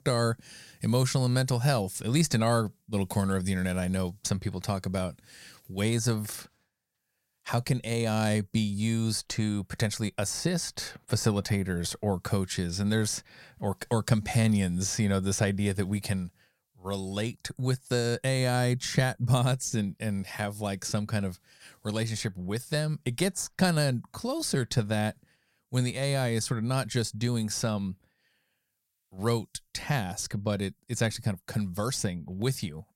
our emotional and mental health at least in our little corner of the internet i know some people talk about ways of how can ai be used to potentially assist facilitators or coaches and there's or or companions you know this idea that we can relate with the ai chatbots and and have like some kind of relationship with them it gets kind of closer to that when the ai is sort of not just doing some rote task but it, it's actually kind of conversing with you